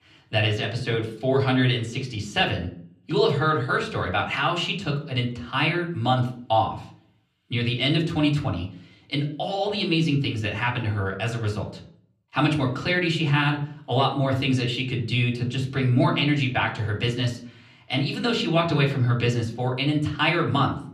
that is episode 467 you will have heard her story about how she took an entire month off near the end of 2020 and all the amazing things that happened to her as a result. How much more clarity she had, a lot more things that she could do to just bring more energy back to her business. And even though she walked away from her business for an entire month,